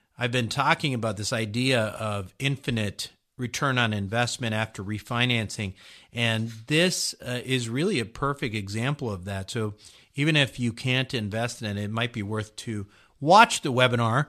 I've been talking about this idea of infinite return on investment after refinancing. And this uh, is really a perfect example of that. So even if you can't invest in it, it might be worth to watch the webinar